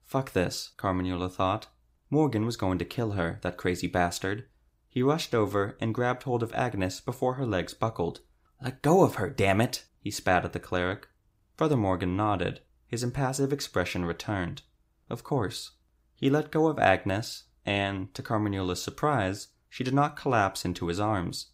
"Fuck this!" Carminula thought. Morgan was going to kill her. That crazy bastard. He rushed over and grabbed hold of Agnes before her legs buckled. "Let go of her, damn it!" he spat at the cleric. Brother Morgan nodded. His impassive expression returned. Of course, he let go of Agnes, and to Carminula's surprise, she did not collapse into his arms.